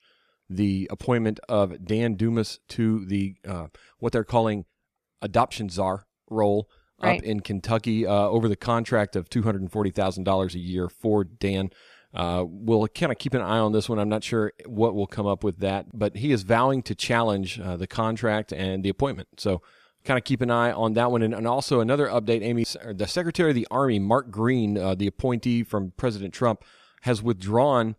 the appointment of dan dumas to the uh, what they're calling adoption czar role right. up in kentucky uh, over the contract of $240000 a year for dan uh, we'll kind of keep an eye on this one i'm not sure what will come up with that but he is vowing to challenge uh, the contract and the appointment so kind of keep an eye on that one and, and also another update Amy the Secretary of the Army Mark Green uh, the appointee from President Trump has withdrawn